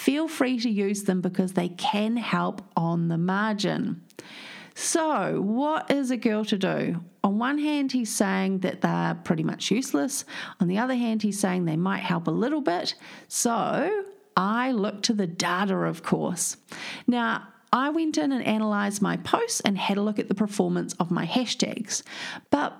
feel free to use them because they can help on the margin." So, what is a girl to do? On one hand, he's saying that they're pretty much useless. On the other hand, he's saying they might help a little bit. So I look to the data, of course. Now, I went in and analysed my posts and had a look at the performance of my hashtags. But